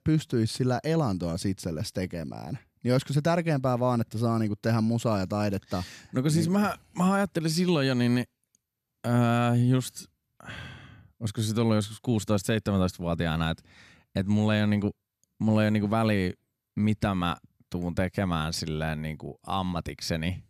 pystyisi sillä elantoa itsellesi tekemään, niin olisiko se tärkeämpää vaan, että saa niinku tehdä musaa ja taidetta? No niin... siis mä, mä ajattelin silloin jo, niin just, olisiko se ollut joskus 16-17-vuotiaana, että et mulla ei ole, niinku, mulla ei ole niinku väliä, mitä mä tuun tekemään niinku ammatikseni,